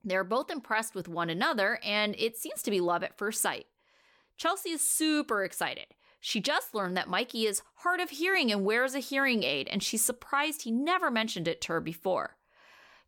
They're both impressed with one another, and it seems to be love at first sight. Chelsea is super excited. She just learned that Mikey is hard of hearing and wears a hearing aid, and she's surprised he never mentioned it to her before.